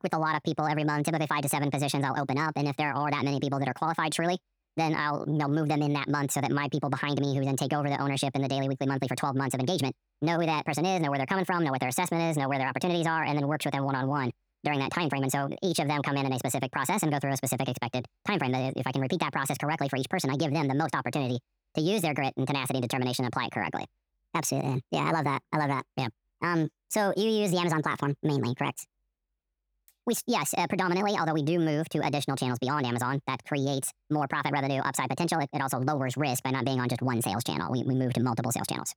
with a lot of people every month typically five to seven positions i'll open up and if there are that many people that are qualified truly then i'll you know, move them in that month so that my people behind me who then take over the ownership in the daily weekly monthly for 12 months of engagement know who that person is know where they're coming from know what their assessment is know where their opportunities are and then works with them one-on-one during that time frame, and so each of them come in in a specific process and go through a specific expected time frame. But if I can repeat that process correctly for each person, I give them the most opportunity to use their grit and tenacity and determination and apply it correctly. Absolutely, yeah, I love that. I love that. Yeah. Um, so you use the Amazon platform mainly, correct? We yes, uh, predominantly. Although we do move to additional channels beyond Amazon, that creates. More profit, revenue, upside potential. It it also lowers risk by not being on just one sales channel. We we move to multiple sales channels.